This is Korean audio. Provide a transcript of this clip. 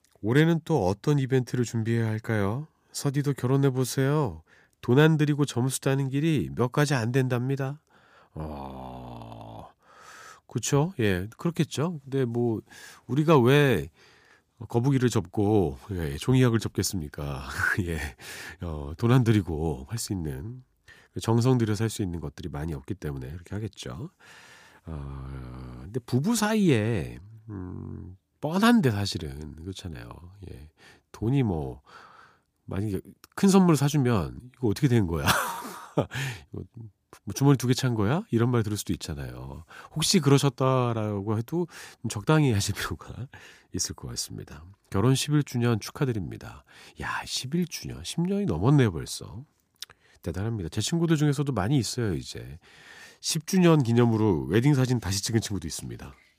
올해는 또 어떤 이벤트를 준비해야 할까요? 서디도 결혼해보세요. 돈안 드리고 점수 따는 길이 몇 가지 안 된답니다. 어, 그쵸? 예, 그렇겠죠? 근데 뭐, 우리가 왜 거북이를 접고, 예, 종이학을 접겠습니까? 예, 어, 돈안 드리고 할수 있는, 정성 들여 살수 있는 것들이 많이 없기 때문에 그렇게 하겠죠? 어, 근데 부부 사이에, 음, 뻔한데 사실은, 그렇잖아요. 예, 돈이 뭐, 만약에 큰 선물 을 사주면 이거 어떻게 된 거야? 주머니 두개찬 거야? 이런 말 들을 수도 있잖아요. 혹시 그러셨다라고 해도 적당히 하실 필요가 있을 것 같습니다. 결혼 11주년 축하드립니다. 야, 11주년. 10년이 넘었네요, 벌써. 대단합니다. 제 친구들 중에서도 많이 있어요, 이제. 10주년 기념으로 웨딩 사진 다시 찍은 친구도 있습니다.